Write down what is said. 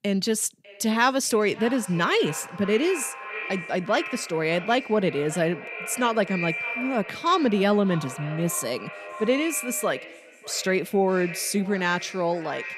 and just to have a story that is nice, but it is I, I like the story. I like what it is. I it's not like I'm like oh, a comedy element is missing, but it is this like. Straightforward supernatural, like